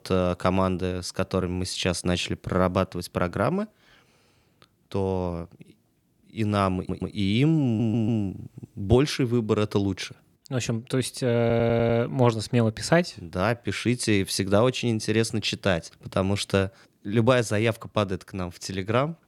э, команды, с которыми мы сейчас начали прорабатывать программы, то и нам, и им больший выбор — это лучше. В общем, то есть э, можно смело писать? Да, пишите, всегда очень интересно читать, потому что любая заявка падает к нам в Телеграм,